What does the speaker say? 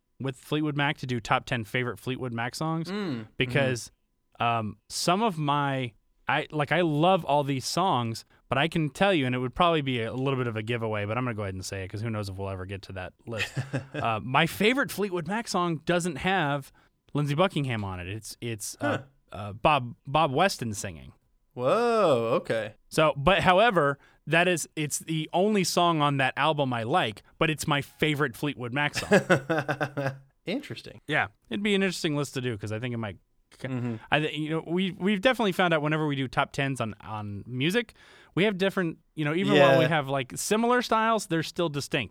With Fleetwood Mac to do top ten favorite Fleetwood Mac songs mm, because mm-hmm. um, some of my I like I love all these songs but I can tell you and it would probably be a little bit of a giveaway but I'm gonna go ahead and say it because who knows if we'll ever get to that list uh, my favorite Fleetwood Mac song doesn't have Lindsey Buckingham on it it's it's uh, huh. uh, Bob Bob Weston singing whoa okay so but however that is it's the only song on that album I like but it's my favorite Fleetwood Mac song. Interesting. Yeah, it'd be an interesting list to do because I think it might. Mm-hmm. I think you know we we've definitely found out whenever we do top tens on on music, we have different you know even yeah. while we have like similar styles, they're still